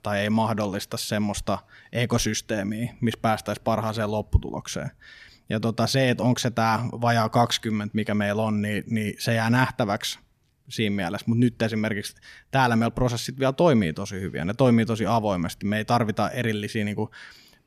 tai ei mahdollista semmoista ekosysteemiä, missä päästäisiin parhaaseen lopputulokseen. Ja tota, se, että onko se tämä vajaa 20, mikä meillä on, niin, niin se jää nähtäväksi siinä mielessä. Mutta nyt esimerkiksi täällä meillä prosessit vielä toimii tosi hyvin ne toimii tosi avoimesti. Me ei tarvita erillisiä niin